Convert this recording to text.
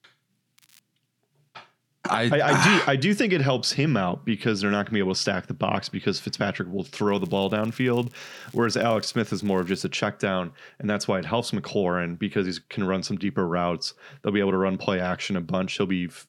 I, I do. I do think it helps him out because they're not going to be able to stack the box because Fitzpatrick will throw the ball downfield. Whereas Alex Smith is more of just a check down. and that's why it helps McLaurin because he can run some deeper routes. They'll be able to run play action a bunch. He'll be